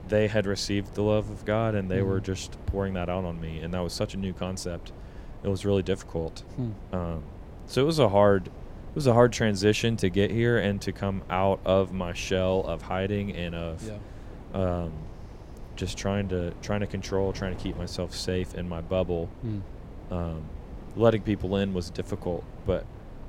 they had received the love of God and they mm-hmm. were just pouring that out on me, and that was such a new concept it was really difficult hmm. um so it was a hard it was a hard transition to get here and to come out of my shell of hiding and of yeah. um just trying to trying to control trying to keep myself safe in my bubble hmm. um letting people in was difficult but